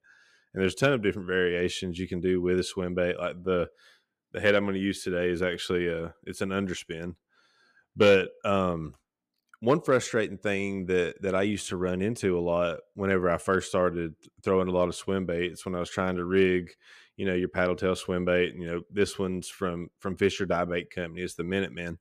And there's a ton of different variations you can do with a swim bait. Like the the head I'm going to use today is actually a, it's an underspin. But um, one frustrating thing that that I used to run into a lot whenever I first started throwing a lot of swim baits when I was trying to rig, you know, your paddle tail swim bait. And, you know, this one's from from Fisher Dye Bait Company, it's the Minuteman